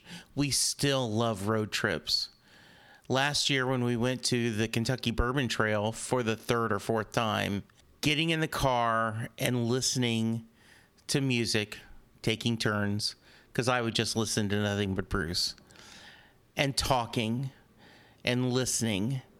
we still love road trips. Last year, when we went to the Kentucky Bourbon Trail for the third or fourth time, getting in the car and listening to music, taking turns, because I would just listen to nothing but Bruce, and talking and listening.